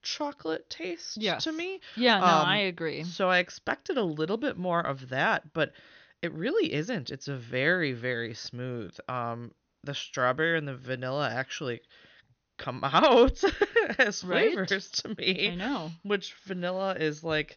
chocolate taste yes. to me. Yeah, um, no, I agree. So I expected a little bit more of that, but it really isn't. It's a very, very smooth. Um the strawberry and the vanilla actually Come out as right? flavors to me. I know. Which vanilla is like